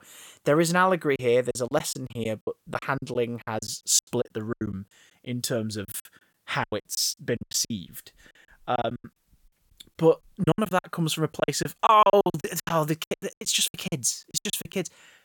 there is an allegory here, there's a lesson here, but the handling has split the room in terms of how it's been received. Um but none of that comes from a place of oh the, oh, the kid the, it's just for kids it's just for kids